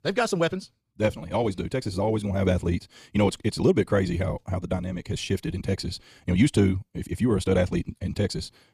they've got some weapons definitely always do texas is always going to have athletes you know it's it's a little bit crazy how how the dynamic has shifted in texas you know used to if, if you were a stud athlete in, in texas